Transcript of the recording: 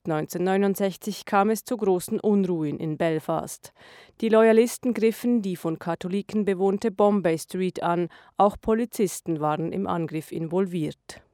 1969 kam es zu großen Unruhen in Belfast. Die Loyalisten griffen die von Katholiken bewohnte Bombay Street an, auch Polizisten waren im Angriff involviert.